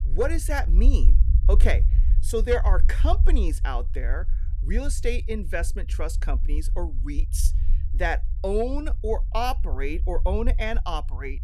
what does that mean okay so there are companies out there real estate investment trust companies or REITs that own or operate or own and